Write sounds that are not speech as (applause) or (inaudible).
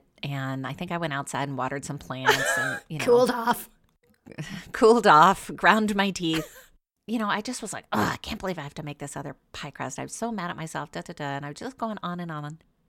And I think I went outside and watered some plants and you know (laughs) cooled off. (laughs) cooled off, ground my teeth. (laughs) You know, I just was like, Oh, I can't believe I have to make this other pie crust. I was so mad at myself, da da da and I was just going on and on